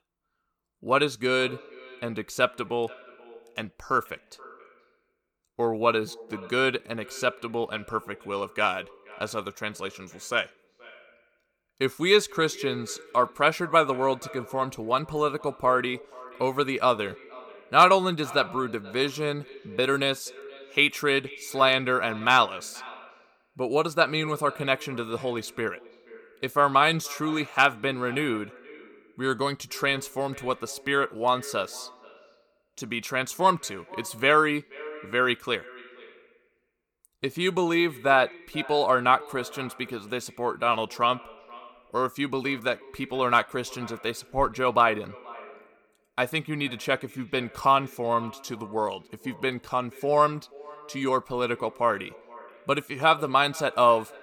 What is good and acceptable and perfect? Or what is the good and acceptable and perfect will of God, as other translations will say? If we as Christians are pressured by the world to conform to one political party over the other, not only does that brew division, bitterness, hatred, slander, and malice, but what does that mean with our connection to the Holy Spirit? If our minds truly have been renewed, we are going to transform to what the Spirit wants us to be transformed to. It's very, very clear. If you believe that people are not Christians because they support Donald Trump, or if you believe that people are not Christians if they support Joe Biden, I think you need to check if you've been conformed to the world, if you've been conformed to your political party. But if you have the mindset of,